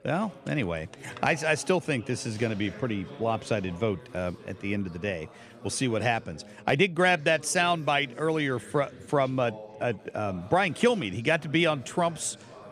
well, anyway, I, I still think this is going to be a pretty lopsided vote uh, at the end of the day. We'll see what happens. I did grab that sound bite earlier fr- from uh, uh, um, Brian Kilmeade. He got to be on Trump's